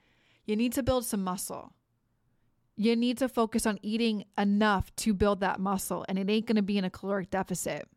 you need to build some muscle. You need to focus on eating enough to build that muscle and it ain't going to be in a caloric deficit.